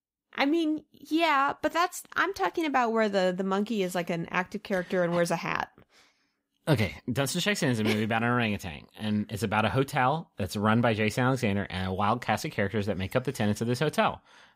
I mean, yeah, but that's, I'm talking about where the, the monkey is like an active character and wears a hat. Okay. Dunstan Shakespeare is a movie about an orangutan. And it's about a hotel that's run by Jason Alexander and a wild cast of characters that make up the tenants of this hotel.